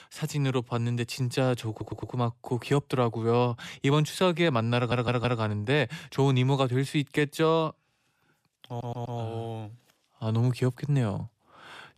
사진으로 봤는데 진짜 조그맣고 귀엽더라고요. 이번 추석에 만나러 가는데 좋은 이모가 될수 있겠죠. 어~ 아~ 너무 귀엽겠네요